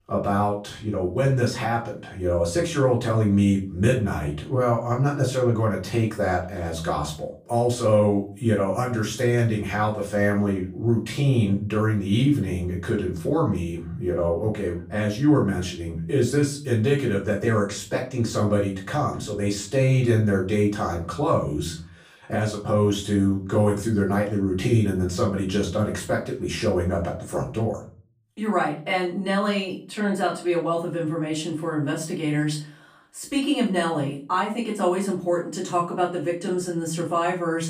about you know when this happened happened, you know, a 6-year-old telling me midnight. Well, I'm not necessarily going to take that as gospel. Also, you know, understanding how the family routine during the evening could inform me, you know, okay, as you were mentioning, is this indicative that they're expecting somebody to come so they stayed in their daytime clothes as opposed to going through their nightly routine and then somebody just unexpectedly showing up at the front door you're right and nellie turns out to be a wealth of information for investigators speaking of nellie i think it's always important to talk about the victims and the survivors